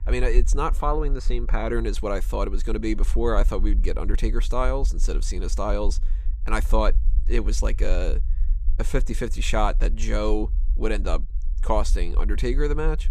I mean, it's not following the same pattern as what I thought it was going to be before. I thought we would get Undertaker Styles instead of Cena Styles. And I thought it was like a, a 50-50 shot that Joe would end up costing Undertaker the match.